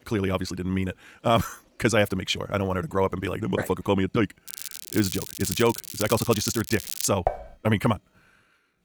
clearly obviously didn't mean it. Um, Cause I have to make sure. I don't want her to grow up and be like, that motherfucker right. called me a dyke. It was a joke. It's a joke. It's like I also called your sister a dick. So I mean, come on.